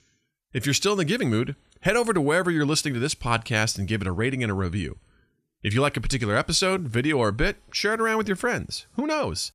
If you're still in the giving mood, head over to wherever you're listening to this podcast and give it a rating and a review. If you like a particular episode, video, or a bit, share it around with your friends. Who knows?